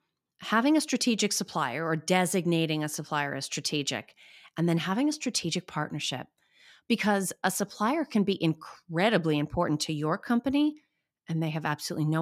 having a strategic supplier or designating a supplier as strategic and then having a strategic partnership because a supplier can be incredibly important to your company and they have absolutely no